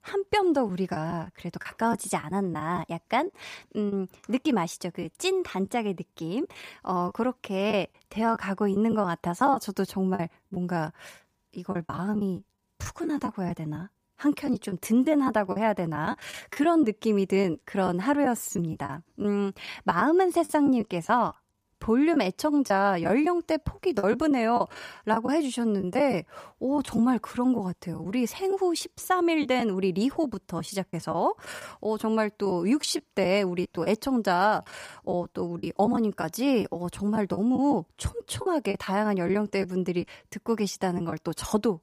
한뼘 더 우리가 그래도 가까워지지 않았나. 약간, 음, 느낌 아시죠? 그찐 단짝의 느낌. 어, 그렇게 되어 가고 있는 것 같아서 저도 정말 뭔가 이걸 마음이 푸근하다고 해야 되나. 한 켠이 좀 든든하다고 해야 되나? 그런 느낌이 든 그런 하루였습니다. 음, 마음은 세상님께서 볼륨 애청자 연령대 폭이 넓으네요. 라고 해주셨는데, 오, 정말 그런 것 같아요. 우리 생후 13일 된 우리 리호부터 시작해서, 오, 정말 또 60대 우리 또 애청자, 어, 또 우리 어머님까지, 오, 어, 정말 너무 촘촘하게 다양한 연령대 분들이 듣고 계시다는 걸또 저도